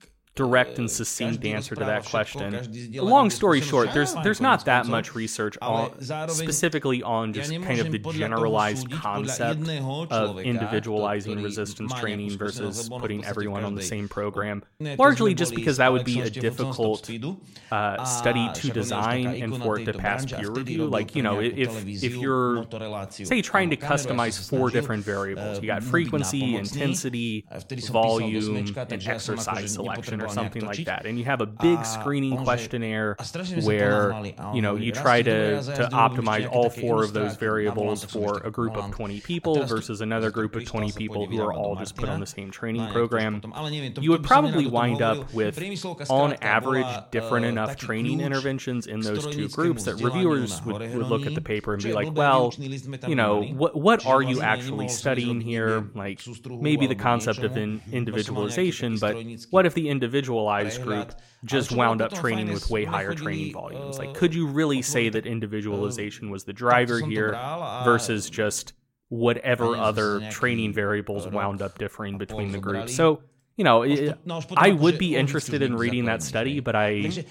direct and succinct answer to that question. Long story short, there's there's not that much research on specifically on just kind of the generalized concept of individualizing resistance training versus putting everyone on the same program largely just because that would be a difficult uh study to design and for it to pass peer review like you know if if you're say trying to customize four different variables you got frequency intensity volume and exercise selection or something like that and you have a big screening questionnaire where you know you try to to optimize all four of those variables for a group of 20 people versus another group of 20 people who are all just put on the same training program you would probably wind up with on average different enough training interventions in those two groups that reviewers would, would look at the paper and be like well you know what what are you actually studying here like maybe the concept of in- individualization but what if the individualized group just wound up training with way higher training volumes. Like could you really say that individualization was the driver here versus just whatever other training variables wound up differing between the groups? So, you know, it, I would be interested in reading that study, but I